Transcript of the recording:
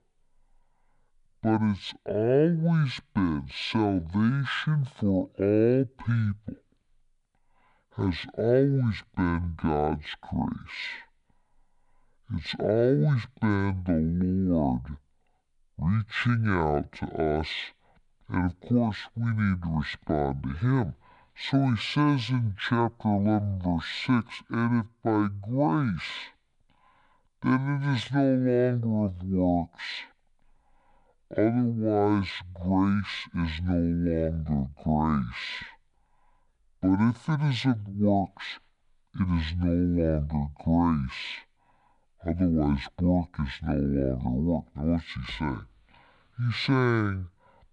But it's always been salvation for all people, has always been God's grace. It's always been the Lord reaching out to us. And of course, we need to respond to him. So he says in chapter 11, verse 6, and if by grace, then it is no longer of works. Otherwise, grace is no longer grace. But if it is of works, it is no longer grace. Otherwise, work is no longer work. Now, what's he saying? He's saying